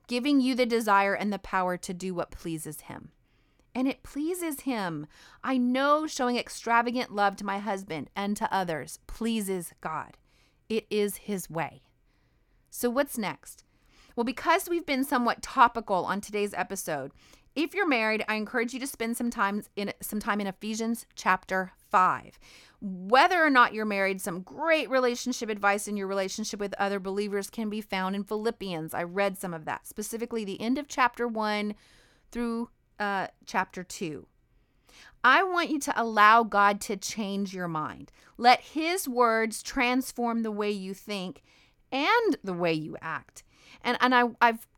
giving you the desire and the power to do what pleases him and it pleases him i know showing extravagant love to my husband and to others pleases god it is his way so what's next? Well, because we've been somewhat topical on today's episode, if you're married, I encourage you to spend some time in some time in Ephesians chapter five. Whether or not you're married, some great relationship advice in your relationship with other believers can be found in Philippians. I read some of that specifically the end of chapter one through uh, chapter two. I want you to allow God to change your mind. Let His words transform the way you think. And the way you act. And, and I, I've